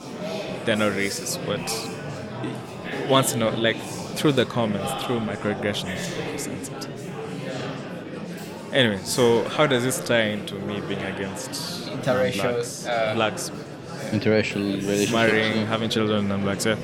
they're not racist. But once you know, like through the comments, through microaggressions, like you sense it. Yeah. Anyway, so how does this tie into me being against interracial, uh, blacks, yeah. interracial yeah, relationships? Marrying, yeah. having children, and blacks. Yeah.